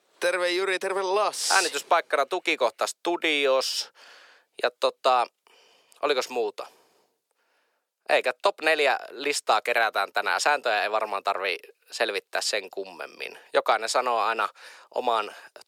Terve Jyri, terve Las. Äänityspaikkana tukikohta Studios. Ja tota, olikos muuta? Eikä top 4 listaa kerätään tänään. Sääntöjä ei varmaan tarvii selvittää sen kummemmin. Jokainen sanoo aina oman